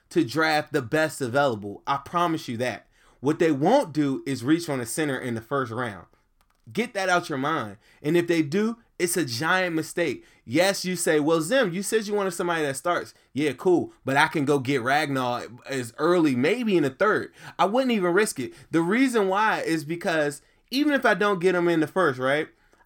to draft the best available. I promise you that. What they won't do is reach on the center in the first round. Get that out your mind. And if they do, it's a giant mistake. Yes, you say, well, Zim, you said you wanted somebody that starts. Yeah, cool. But I can go get Ragnar as early, maybe in the third. I wouldn't even risk it. The reason why is because even if I don't get him in the first, right?